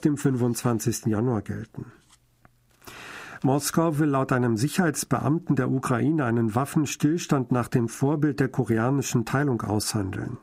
dem 25. Januar gelten. Moskau will laut einem Sicherheitsbeamten der Ukraine einen Waffenstillstand nach dem Vorbild der koreanischen Teilung aushandeln.